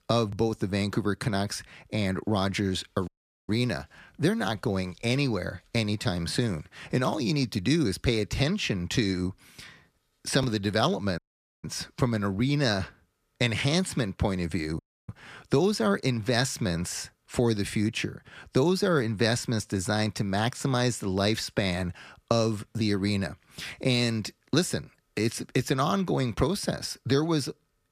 of both the Vancouver Canucks and Rogers Arena. They're not going anywhere anytime soon. And all you need to do is pay attention to some of the developments from an arena enhancement point of view. Those are investments for the future. Those are investments designed to maximize the lifespan of the arena. And listen it's it's an ongoing process there was